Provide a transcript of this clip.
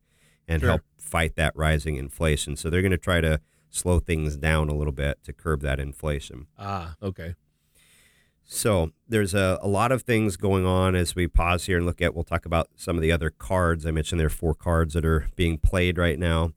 and sure. help fight that rising inflation. So they're going to try to slow things down a little bit to curb that inflation. Ah, okay. So, there's a, a lot of things going on as we pause here and look at. We'll talk about some of the other cards. I mentioned there are four cards that are being played right now.